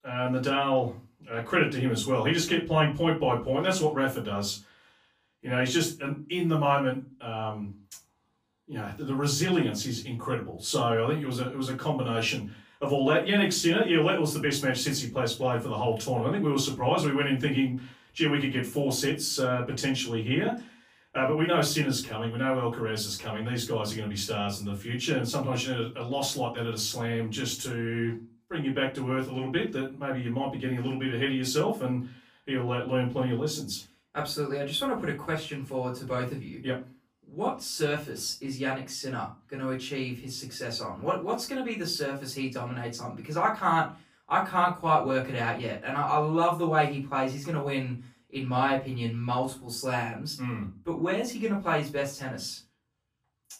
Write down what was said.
um uh, the Dal uh, credit to him as well. He just kept playing point by point. And that's what Rafa does. You know, he's just an in the moment. Um, yeah, you know, the resilience is incredible. So I think it was a it was a combination of all that. Yannick Sinner, yeah, well, that was the best match since he played for the whole tournament. I think we were surprised. We went in thinking, gee, we could get four sets uh, potentially here, uh, but we know Sinner's coming. We know El Caraz is coming. These guys are going to be stars in the future. And sometimes you need a, a loss like that at a slam just to bring you back to earth a little bit. That maybe you might be getting a little bit ahead of yourself, and you will uh, learn plenty of lessons. Absolutely. I just want to put a question forward to both of you. Yep what surface is yannick sinner going to achieve his success on what, what's going to be the surface he dominates on because i can't i can't quite work it out yet and i, I love the way he plays he's going to win in my opinion multiple slams mm. but where's he going to play his best tennis